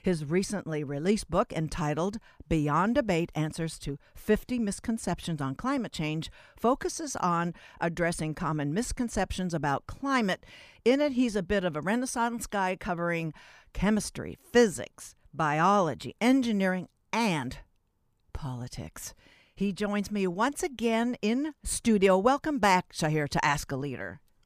His recently released book, entitled Beyond Debate Answers to 50 Misconceptions on Climate Change, focuses on addressing common misconceptions about climate. In it, he's a bit of a Renaissance guy covering Chemistry, physics, biology, engineering, and politics. He joins me once again in studio. Welcome back, Shahir, to Ask a Leader.